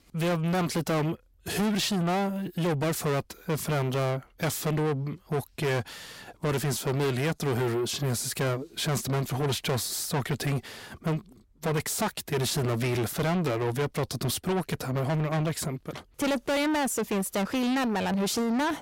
Vi har nämnt lite om hur Kina jobbar för att förändra FN då, och vad det finns för möjligheter och hur kinesiska tjänstemän förhåller sig till oss, saker och ting. Men- vad exakt är det Kina vill förändra? Då? Vi har pratat om språket, här men har vi några andra exempel? Till att börja med så finns det en skillnad mellan hur Kina